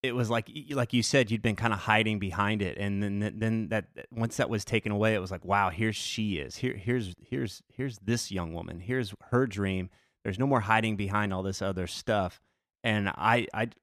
it was like, like you said, you'd been kind of hiding behind it, and then then that, once that was taken away, it was like, "Wow, here she is. Here, here's, here's, here's this young woman. Here's her dream. There's no more hiding behind all this other stuff and I, I